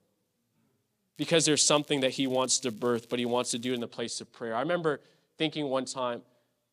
because there's something that He wants to birth, but He wants to do in the place of prayer. I remember thinking one time,